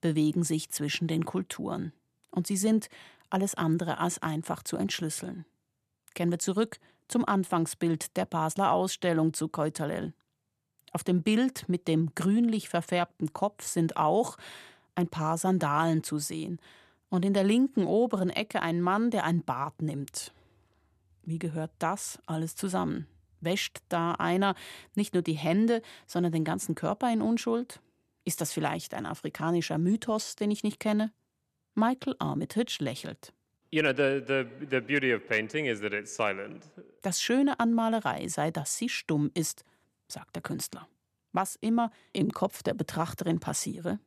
bewegen sich zwischen den Kulturen und sie sind alles andere als einfach zu entschlüsseln. Kehren wir zurück zum Anfangsbild der Basler Ausstellung zu Keutalell. Auf dem Bild mit dem grünlich verfärbten Kopf sind auch ein paar Sandalen zu sehen. Und in der linken oberen Ecke ein Mann, der ein Bart nimmt. Wie gehört das alles zusammen? Wäscht da einer nicht nur die Hände, sondern den ganzen Körper in Unschuld? Ist das vielleicht ein afrikanischer Mythos, den ich nicht kenne? Michael Armitage lächelt. Das Schöne an Malerei sei, dass sie stumm ist, sagt der Künstler. Was immer im Kopf der Betrachterin passiere,